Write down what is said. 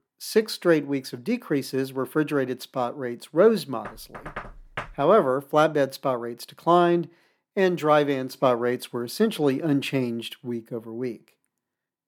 six straight weeks of decreases, refrigerated spot rates rose modestly. However, flatbed spot rates declined, and dry van spot rates were essentially unchanged week over week.